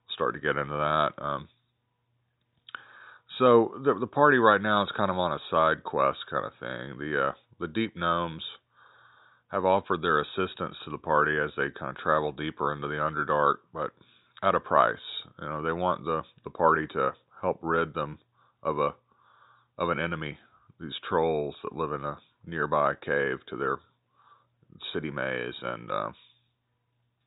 We'll start to get into that. Um So the the party right now is kind of on a side quest kind of thing. The uh the deep gnomes. Have offered their assistance to the party as they kind of travel deeper into the underdark, but at a price. You know, they want the the party to help rid them of a of an enemy these trolls that live in a nearby cave to their city maze. And uh,